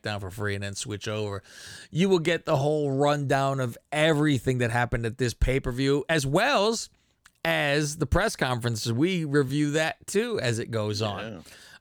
for free and then switch over. You will get the whole rundown of everything that happened at this pay per view, as well as the press conferences. We review that too as it goes yeah. on.